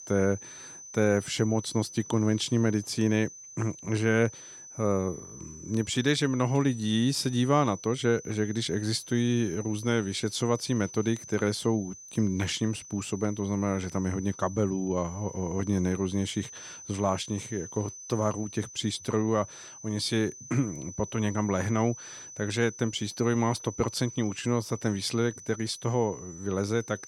té, té všemocnosti konvenční medicíny, že mně přijde, že mnoho lidí se dívá na to, že, že když existují různé vyšetřovací metody, které jsou tím dnešním způsobem, to znamená, že tam je hodně kabelů a hodně nejrůznějších, zvláštních jako tvarů těch přístrojů, a oni si potom někam lehnou. Takže ten přístroj má stoprocentní účinnost a ten výsledek, který z toho vyleze, tak,